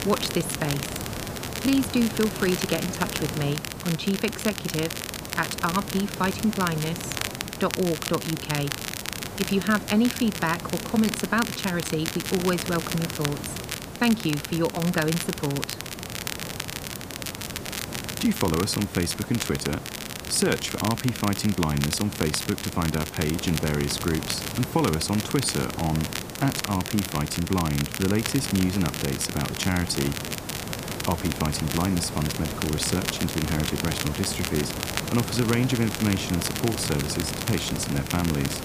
Watch this space. Please do feel free to get in touch with me on chiefexecutive at rpfightingblindness.org.uk. If you have any feedback or comments about the charity, we always welcome your thoughts. Thank you for your ongoing support. Do you follow us on Facebook and Twitter? Search for RP Fighting Blindness on Facebook to find our page and various groups, and follow us on Twitter on RP Fighting Blind for the latest news and updates about the charity. RP Fighting Blindness funds medical research into inherited retinal dystrophies and offers a range of information and support services to patients and their families.